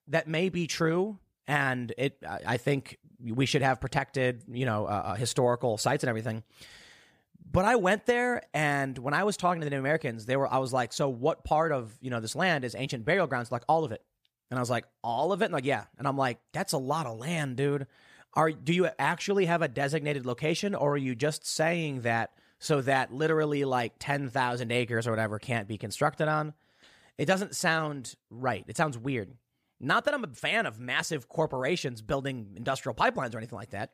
that may be true, and it I think we should have protected you know uh, historical sites and everything. But I went there, and when I was talking to the Native Americans, they were I was like, so what part of you know this land is ancient burial grounds? Like all of it. And I was like, all of it. And like yeah. And I'm like, that's a lot of land, dude. Are, do you actually have a designated location or are you just saying that so that literally like 10,000 acres or whatever can't be constructed on? It doesn't sound right. It sounds weird. Not that I'm a fan of massive corporations building industrial pipelines or anything like that.